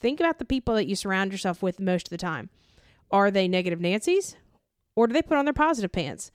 about the people that you surround yourself with most of the time. Are they negative Nancy's or do they put on their positive pants?